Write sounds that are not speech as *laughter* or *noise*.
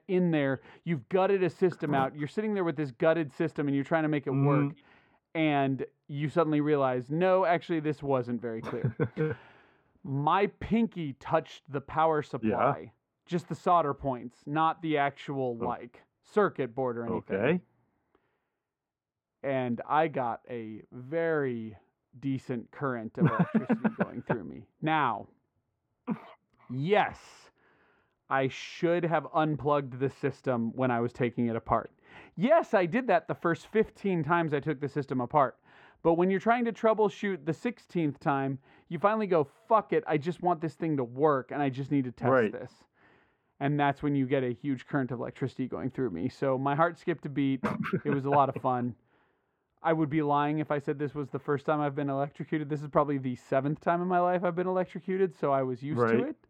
in there, you've gutted a system out. You're sitting there with this gutted system and you're trying to make it mm. work. And you suddenly realize no, actually, this wasn't very clear. *laughs* My pinky touched the power supply, yeah. just the solder points, not the actual oh. like circuit board or anything. Okay. And I got a very decent current of electricity *laughs* going through me. Now, *laughs* yes, I should have unplugged the system when I was taking it apart. Yes, I did that the first 15 times I took the system apart. But when you're trying to troubleshoot the 16th time, you finally go, fuck it, I just want this thing to work and I just need to test right. this. And that's when you get a huge current of electricity going through me. So my heart skipped a beat. *laughs* it was a lot of fun i would be lying if i said this was the first time i've been electrocuted this is probably the seventh time in my life i've been electrocuted so i was used right. to it